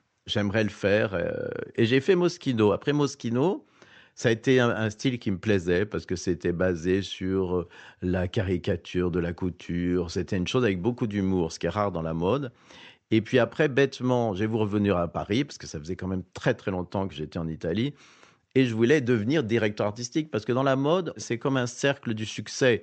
J'aimerais le faire. Et j'ai fait Moschino. Après Moschino... Ça a été un style qui me plaisait parce que c'était basé sur la caricature de la couture, c'était une chose avec beaucoup d'humour, ce qui est rare dans la mode. Et puis après bêtement, j'ai voulu revenir à Paris parce que ça faisait quand même très très longtemps que j'étais en Italie et je voulais devenir directeur artistique parce que dans la mode, c'est comme un cercle du succès.